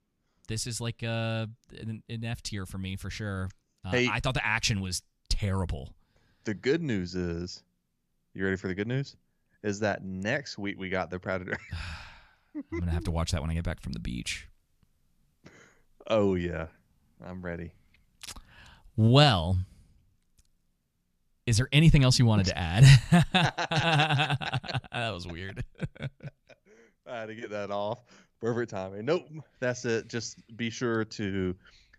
this is like a, an, an F tier for me for sure. Uh, hey, I thought the action was terrible. The good news is You ready for the good news? Is that next week we got The Predator. I'm going to have to watch that when I get back from the beach. Oh, yeah. I'm ready. Well, is there anything else you wanted to add? that was weird. I had to get that off. Perfect timing. Nope. That's it. Just be sure to